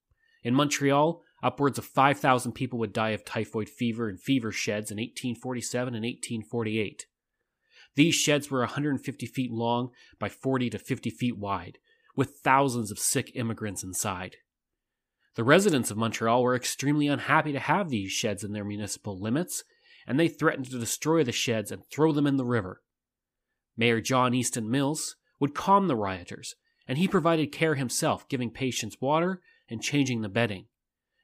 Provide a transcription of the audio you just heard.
In Montreal, upwards of 5,000 people would die of typhoid fever in fever sheds in 1847 and 1848. These sheds were 150 feet long by 40 to 50 feet wide, with thousands of sick immigrants inside. The residents of Montreal were extremely unhappy to have these sheds in their municipal limits. And they threatened to destroy the sheds and throw them in the river. Mayor John Easton Mills would calm the rioters, and he provided care himself, giving patients water and changing the bedding.